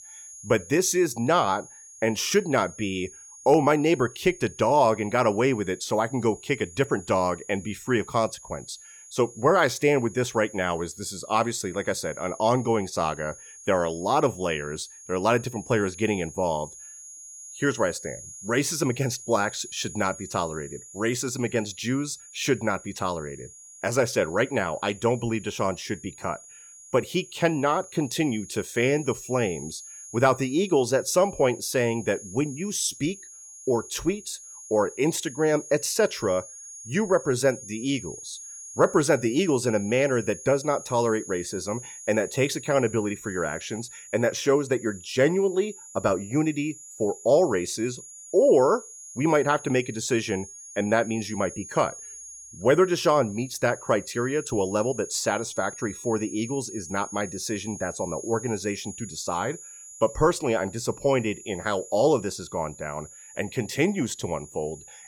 But this is not and should not be, oh, my neighbor kicked a dog and got away with it, so I can go kick a different dog and be free of consequence. So, where I stand with this right now is this is obviously, like I said, an ongoing saga. There are a lot of layers, there are a lot of different players getting involved. Here's where I stand. Racism against blacks should not be tolerated. Racism against Jews should not be tolerated. As I said right now, I don't believe Deshaun should be cut. But he cannot continue to fan the flames without the Eagles at some point saying that when you speak or tweet or Instagram, etc., you represent the Eagles. Represent the Eagles in a manner that does not tolerate racism and that takes accountability for your actions and that shows that you're genuinely about unity for all races, or we might have to make a decision and that means you might be cut. Whether Deshaun meets that criteria to a level that's satisfactory for the Eagles is not my decision. That's on the organization to decide. But personally, I'm disappointed in how all of this has gone down and continues to unfold.